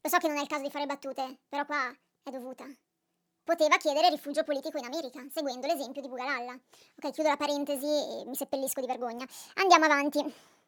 lo so che non è il caso di fare battute, però qua è dovuta. Poteva chiedere rifugio politico in America, seguendo l'esempio di Bugalalla. Ok, chiudo la parentesi e mi seppellisco di vergogna. Andiamo avanti.